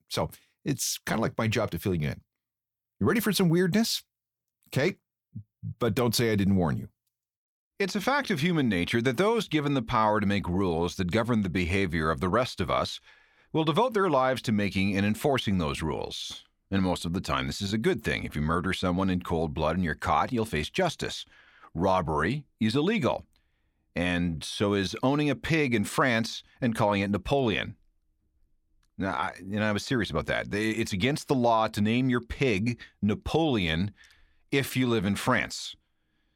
So it's kind of like my job to fill you in. You ready for some weirdness? Okay, but don't say I didn't warn you. It's a fact of human nature that those given the power to make rules that govern the behavior of the rest of us will devote their lives to making and enforcing those rules and most of the time this is a good thing. if you murder someone in cold blood and you're caught, you'll face justice. robbery is illegal. and so is owning a pig in france and calling it napoleon. now, i, and I was serious about that. it's against the law to name your pig napoleon if you live in france.